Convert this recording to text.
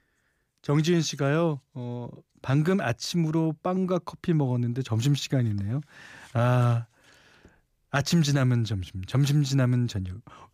정지윤 씨가요. 어, 방금 아침으로 빵과 커피 먹었는데 점심 시간이네요. 아, 아침 지나면 점심, 점심 지나면 저녁.